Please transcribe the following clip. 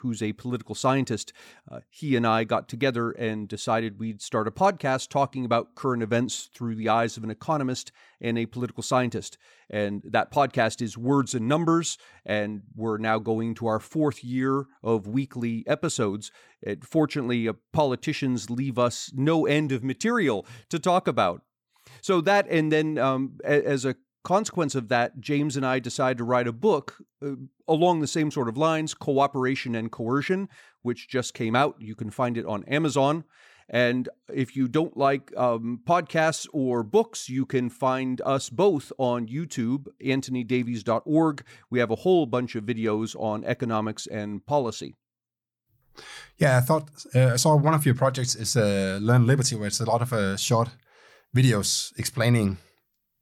a political scientist, uh, he and I got together and decided we'd start a podcast talking about current events through the eyes of an economist and a political scientist. And that podcast is Words and Numbers. And we're now going to our fourth year of weekly episodes. It, fortunately, politicians leave us no end of material to talk about. So that, and then um, a- as a consequence of that, James and I decide to write a book uh, along the same sort of lines, Cooperation and Coercion, which just came out. You can find it on Amazon. And if you don't like um, podcasts or books, you can find us both on YouTube, anthonydavies.org. We have a whole bunch of videos on economics and policy. Yeah, I thought uh, I saw one of your projects is uh, Learn Liberty, where it's a lot of uh, short videos explaining...